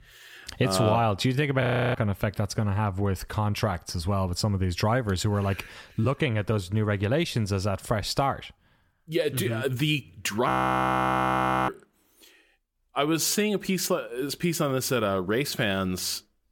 It's uh, wild. Do you think about knock-on effect that's going to have with contracts as well with some of these drivers who are like looking at those new regulations as that fresh start? Yeah, mm-hmm. do, uh, the driver other. I was seeing a piece this le- piece on this at uh, RaceFans.